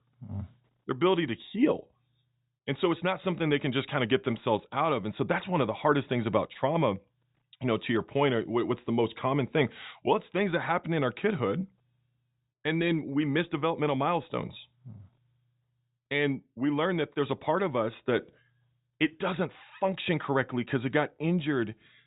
their ability to heal and so it's not something they can just kind of get themselves out of and so that's one of the hardest things about trauma you know to your point or what's the most common thing well it's things that happen in our kidhood and then we miss developmental milestones and we learn that there's a part of us that it doesn't function correctly because it got injured